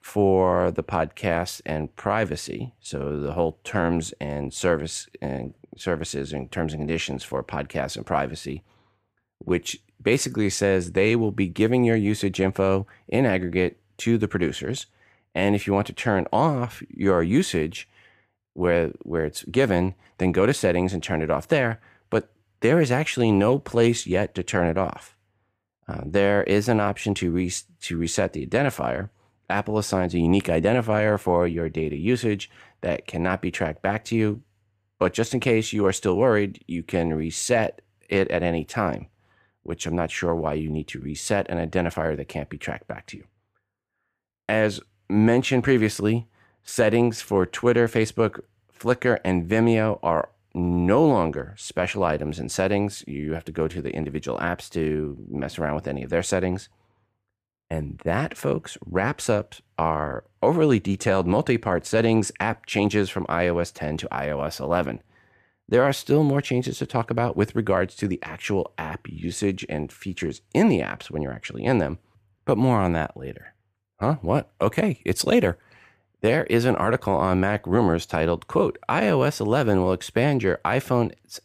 for the podcast and privacy so the whole terms and service and services and terms and conditions for podcast and privacy which basically says they will be giving your usage info in aggregate to the producers and if you want to turn off your usage where, where it's given then go to settings and turn it off there there is actually no place yet to turn it off. Uh, there is an option to, re- to reset the identifier. Apple assigns a unique identifier for your data usage that cannot be tracked back to you. But just in case you are still worried, you can reset it at any time, which I'm not sure why you need to reset an identifier that can't be tracked back to you. As mentioned previously, settings for Twitter, Facebook, Flickr, and Vimeo are no longer special items and settings. You have to go to the individual apps to mess around with any of their settings. And that, folks, wraps up our overly detailed multi part settings app changes from iOS 10 to iOS 11. There are still more changes to talk about with regards to the actual app usage and features in the apps when you're actually in them, but more on that later. Huh? What? Okay, it's later there is an article on mac rumors titled quote ios 11 will expand your iphone's